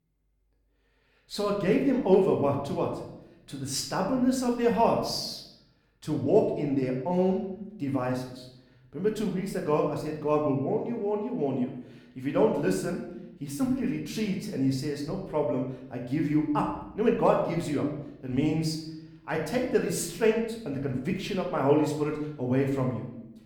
So I gave them over what to what? To the stubbornness of their hearts to walk in their own devices. Remember two weeks ago I said, God will warn you, warn you, warn you. If you don't listen, he simply retreats and he says, No problem, I give you up. You know when God gives you up, it means i take the restraint and the conviction of my holy spirit away from you